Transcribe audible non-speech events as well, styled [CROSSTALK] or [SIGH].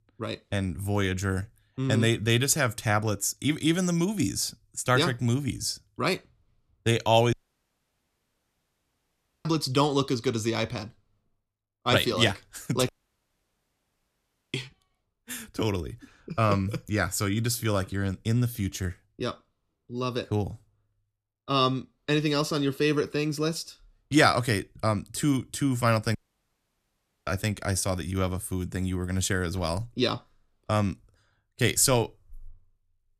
right and voyager mm-hmm. and they they just have tablets even the movies star yeah. trek movies right they always tablets don't look as good as the ipad i right. feel yeah. like [LAUGHS] like already [LAUGHS] totally um [LAUGHS] yeah so you just feel like you're in in the future yep love it cool um anything else on your favorite things list? Yeah, okay. Um two two final things. I think I saw that you have a food thing you were going to share as well. Yeah. Um okay, so